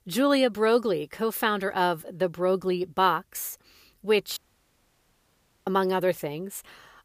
Julia Broglie, co founder of the Broglie Box, which among other things,